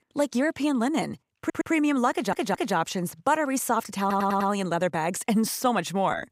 like European linen, premium luggage options, buttery soft Italian leather bags, and so much more.